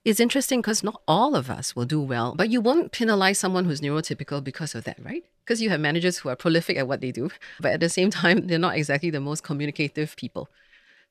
it's interesting because not all of us will do well, but you won't penalize someone who's neurotypical because of that, right? Because you have managers who are prolific at what they do, but at the same time, they're not exactly the most communicative people.